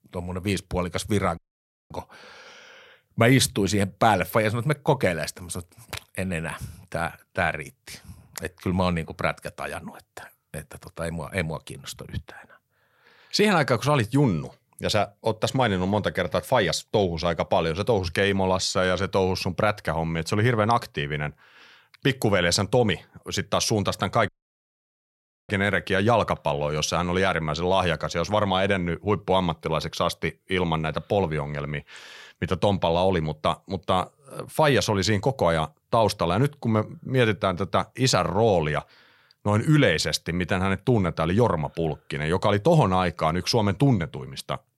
tuommoinen viisipuolikas virago. Mä istuin siihen päälle, ja sanoi, että me kokeilemme sitä. Mä sanoin, että en enää, tää, tää riitti. Että kyllä mä oon niinku prätkät ajanut, että, että tota, ei, mua, ei mua kiinnosta yhtään enää. Siihen aikaan, kun sä olit junnu, ja sä oot tässä maininnut monta kertaa, että Fajas touhus aika paljon. Se touhus Keimolassa ja se touhus sun prätkähommi. Että se oli hirveän aktiivinen. Pikkuveljessän Tomi sitten taas suuntaan kaiken energia jalkapalloon, jossa hän oli äärimmäisen lahjakas. Ja olisi varmaan edennyt huippuammattilaiseksi asti ilman näitä polviongelmia, mitä Tompalla oli. Mutta, mutta Fajas oli siinä koko ajan taustalla. Ja nyt kun me mietitään tätä isän roolia – noin yleisesti, miten hänet tunnetaan, oli Jorma Pulkkinen, joka oli tohon aikaan yksi Suomen tunnetuimmista